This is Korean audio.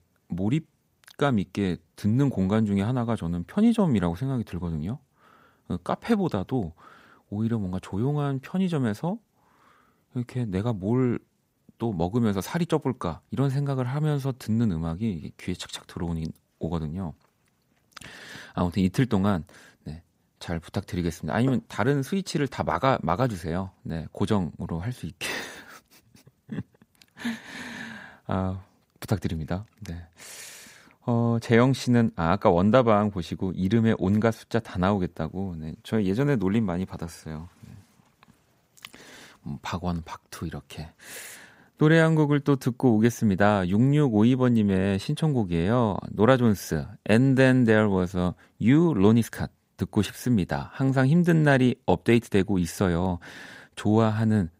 몰입감 있게 듣는 공간 중에 하나가 저는 편의점이라고 생각이 들거든요 카페보다도 오히려 뭔가 조용한 편의점에서 이렇게 내가 뭘또 먹으면서 살이 쪄볼까 이런 생각을 하면서 듣는 음악이 귀에 착착 들어오거든요 아무튼 이틀 동안. 잘 부탁드리겠습니다. 아니면 다른 스위치를 다 막아 막아 주세요. 네. 고정으로 할수 있게. 아, 부탁드립니다. 네. 어, 재영 씨는 아, 까 원다방 보시고 이름에 온갖 숫자 다 나오겠다고. 네. 저 예전에 놀림 많이 받았어요. 네. 박원 박투 이렇게. 노래 한 곡을 또 듣고 오겠습니다. 6652번 님의 신청곡이에요. 노라존스. And then there was a l o n e l 듣고 싶습니다. 항상 힘든 날이 업데이트 되고 있어요. 좋아하는